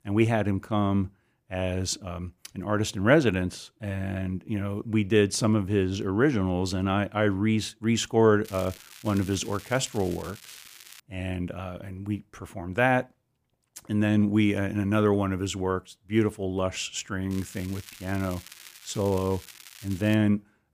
and we had him come as um, an artist in residence and you know we did some of his originals and I, I re-rescored uh, one of his orchestral works and uh, and we performed that and then we uh, in another one of his works, beautiful lush string thing with piano solo and then